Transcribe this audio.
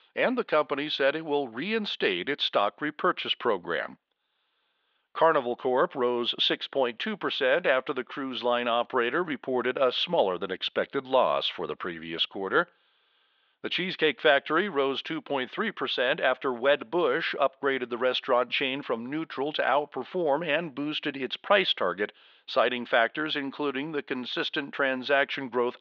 and the company said it will reinstate its stock repurchase program. Carnival Corp rose 6.2% after the cruise line operator reported a smaller than expected loss for the previous quarter. The Cheesecake Factory rose 2.3% after Wedbush upgraded the restaurant chain from neutral to outperform and boosted its price target, citing factors including the consistent transaction growth